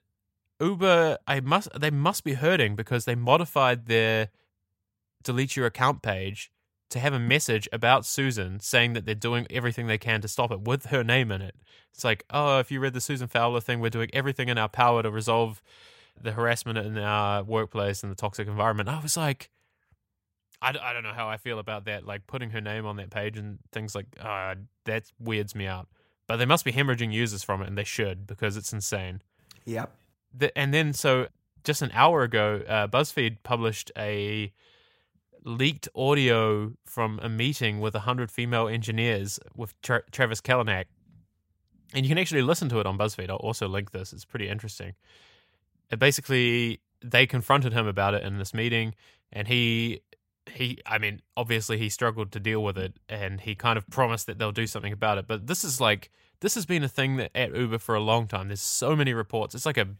Uber. I must. They must be hurting because they modified their delete your account page to have a message about Susan saying that they're doing everything they can to stop it with her name in it. It's like, oh, if you read the Susan Fowler thing, we're doing everything in our power to resolve the harassment in our workplace and the toxic environment. I was like. I, I don't know how I feel about that. Like putting her name on that page and things like uh, that weirds me out. But they must be hemorrhaging users from it and they should because it's insane. Yep. The, and then, so just an hour ago, uh, BuzzFeed published a leaked audio from a meeting with 100 female engineers with tra- Travis Kellanak. And you can actually listen to it on BuzzFeed. I'll also link this. It's pretty interesting. It basically, they confronted him about it in this meeting and he he i mean obviously he struggled to deal with it and he kind of promised that they'll do something about it but this is like this has been a thing that at uber for a long time there's so many reports it's like a